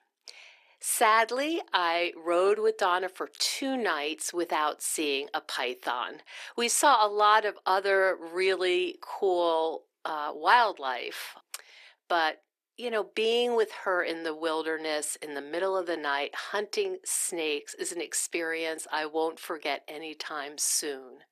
Sadly, I rode with Donna for two nights without seeing a python. We saw a lot of other really cool uh, wildlife, but. You know, being with her in the wilderness in the middle of the night, hunting snakes is an experience I won't forget anytime soon.